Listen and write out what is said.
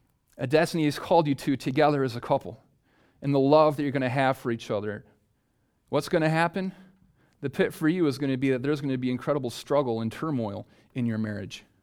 a destiny He's called you to together as a couple, and the love that you're going to have for each other, what's going to happen? The pit for you is going to be that there's going to be incredible struggle and turmoil in your marriage.